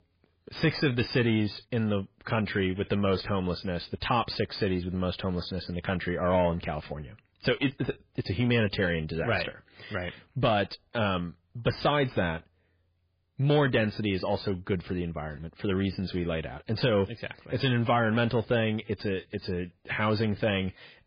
six of the cities in the country with the most homelessness, the top six cities with the most homelessness in the country are all in California. So it, it's a humanitarian disaster. Right. right. But um, besides that, more density is also good for the environment for the reasons we laid out. And so exactly. it's an environmental thing, it's a, it's a housing thing.